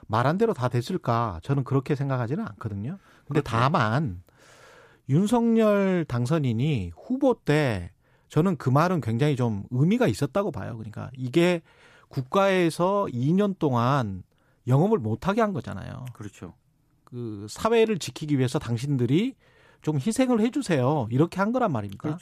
말한대로 다 됐을까. 저는 그렇게 생각하지는 않거든요. 근데 그렇군요. 다만 윤석열 당선인이 후보 때 저는 그 말은 굉장히 좀 의미가 있었다고 봐요. 그러니까 이게 국가에서 2년 동안 영업을 못하게 한 거잖아요. 그렇죠. 그 사회를 지키기 위해서 당신들이 좀 희생을 해주세요. 이렇게 한 거란 말입니까?